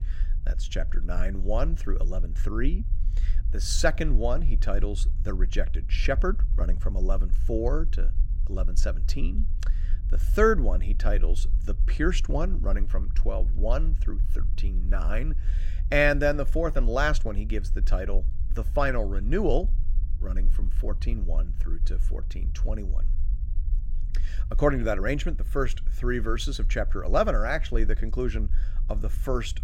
that's chapter 9, 1 through 11, 3. The second one he titles The Rejected Shepherd, running from 11.4 to 11.17. The third one he titles The Pierced One, running from 12.1 through 13.9. And then the fourth and last one he gives the title The Final Renewal, running from 14.1 through to 14.21. According to that arrangement, the first three verses of chapter 11 are actually the conclusion of the first